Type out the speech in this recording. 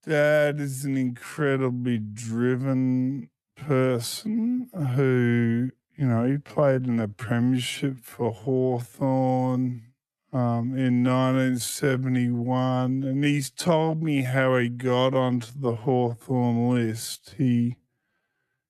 Dad is an incredibly driven person who, you know, he played in a premiership for Hawthorne um, in 1971. And he's told me how he got onto the Hawthorne list. He,